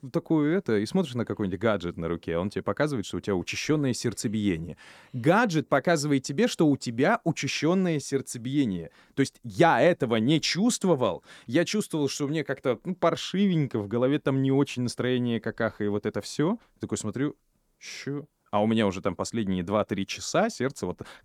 такое это, и смотришь на какой-нибудь гаджет на руке а он тебе показывает, что у тебя учащенное сердцебиение. Гаджет показывает тебе, что у тебя учащенное сердцебиение. То есть я этого не чувствовал. Я чувствовал, что мне как-то ну, паршивенько, в голове там не очень настроение, какаха, и вот это все. Я такой, смотрю, еще а у меня уже там последние 2-3 часа сердце вот